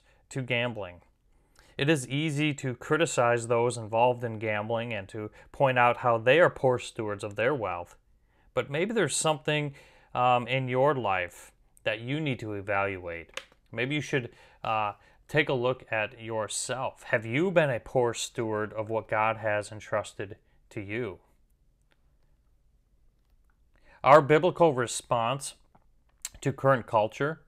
to gambling. It is easy to criticize those involved in gambling and to point out how they are poor stewards of their wealth, but maybe there's something um, in your life that you need to evaluate. Maybe you should. Uh, Take a look at yourself. Have you been a poor steward of what God has entrusted to you? Our biblical response to current culture